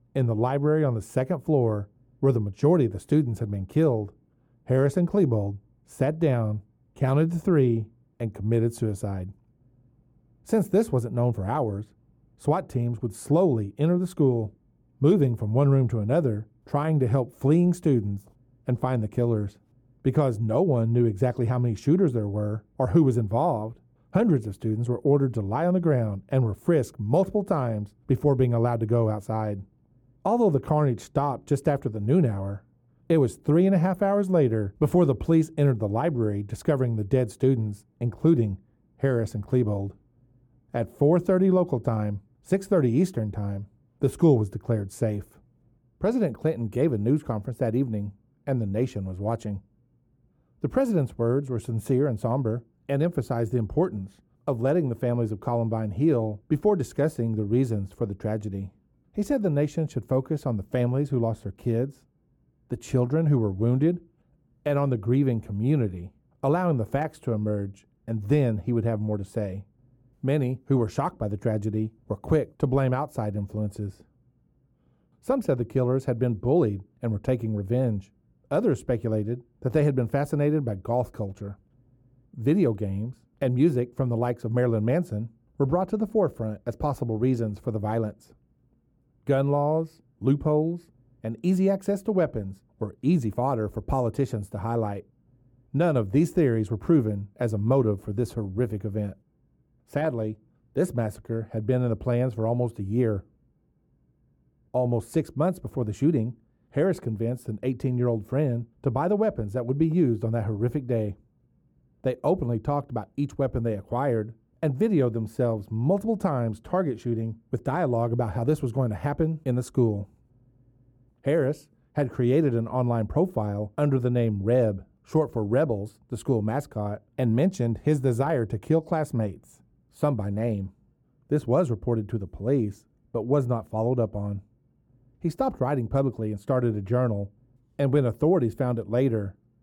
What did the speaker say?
in the library on the second floor, where the majority of the students had been killed, Harris and Klebold sat down, counted to three, and committed suicide. Since this wasn't known for hours, swat teams would slowly enter the school, moving from one room to another, trying to help fleeing students and find the killers. because no one knew exactly how many shooters there were or who was involved, hundreds of students were ordered to lie on the ground and were frisked multiple times before being allowed to go outside. although the carnage stopped just after the noon hour, it was three and a half hours later before the police entered the library, discovering the dead students, including harris and klebold. at 4:30 local time. 6:30 Eastern Time, the school was declared safe. President Clinton gave a news conference that evening and the nation was watching. The president's words were sincere and somber and emphasized the importance of letting the families of Columbine heal before discussing the reasons for the tragedy. He said the nation should focus on the families who lost their kids, the children who were wounded, and on the grieving community, allowing the facts to emerge and then he would have more to say. Many who were shocked by the tragedy were quick to blame outside influences. Some said the killers had been bullied and were taking revenge. Others speculated that they had been fascinated by golf culture. Video games and music from the likes of Marilyn Manson were brought to the forefront as possible reasons for the violence. Gun laws, loopholes, and easy access to weapons were easy fodder for politicians to highlight. None of these theories were proven as a motive for this horrific event. Sadly, this massacre had been in the plans for almost a year. Almost six months before the shooting, Harris convinced an 18 year old friend to buy the weapons that would be used on that horrific day. They openly talked about each weapon they acquired and videoed themselves multiple times target shooting with dialogue about how this was going to happen in the school. Harris had created an online profile under the name Reb, short for Rebels, the school mascot, and mentioned his desire to kill classmates. Some by name. This was reported to the police, but was not followed up on. He stopped writing publicly and started a journal, and when authorities found it later,